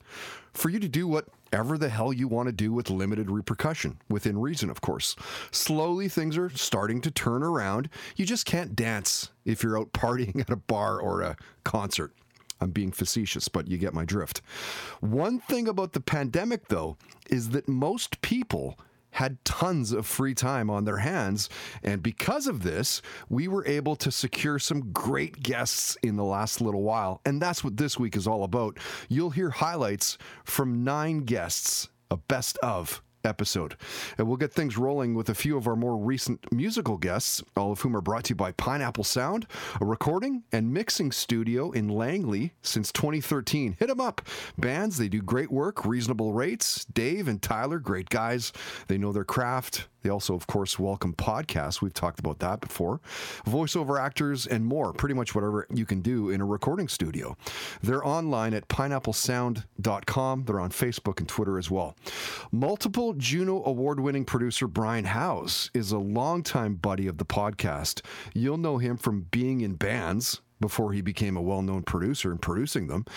For you to do whatever the hell you want to do with limited repercussion, within reason, of course. Slowly, things are starting to turn around. You just can't dance. If you're out partying at a bar or a concert, I'm being facetious, but you get my drift. One thing about the pandemic, though, is that most people had tons of free time on their hands. And because of this, we were able to secure some great guests in the last little while. And that's what this week is all about. You'll hear highlights from nine guests, a best of. Episode. And we'll get things rolling with a few of our more recent musical guests, all of whom are brought to you by Pineapple Sound, a recording and mixing studio in Langley since 2013. Hit them up! Bands, they do great work, reasonable rates. Dave and Tyler, great guys, they know their craft. They also, of course, welcome podcasts. We've talked about that before. Voiceover actors and more—pretty much whatever you can do in a recording studio. They're online at PineappleSound.com. They're on Facebook and Twitter as well. Multiple Juno award-winning producer Brian House is a longtime buddy of the podcast. You'll know him from being in bands before he became a well-known producer and producing them